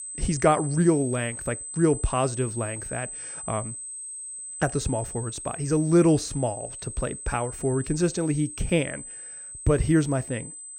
he's got real length, like real positive length at um at the small forward spot. He's a little small to play power forward consistently, he can. But here's my thing.